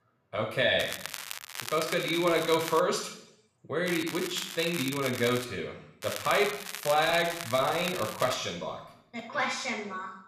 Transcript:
Okay, Kokoska, do you want to go first? Where do you, which thing do you want to go to? The pipe, flag, vine, or question block? The question block.